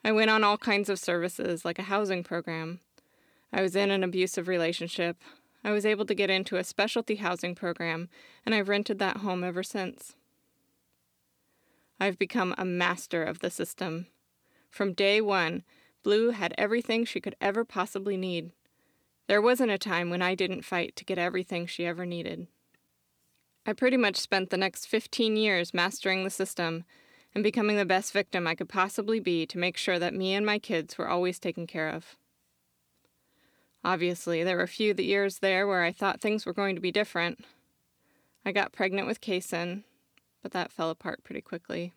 I went on all kinds of services, like a housing program. I was in an abusive relationship. I was able to get into a specialty housing program, and I've rented that home ever since. I've become a master of the system. From day one, Blue had everything she could ever possibly need. There wasn't a time when I didn't fight to get everything she ever needed. I pretty much spent the next 15 years mastering the system. And becoming the best victim I could possibly be to make sure that me and my kids were always taken care of. Obviously, there were a few of the years there where I thought things were going to be different. I got pregnant with Kayson, but that fell apart pretty quickly.